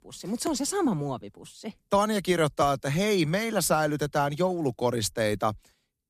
mutta se on se sama muovipussi. Tania kirjoittaa, että hei, meillä säilytetään joulukoristeita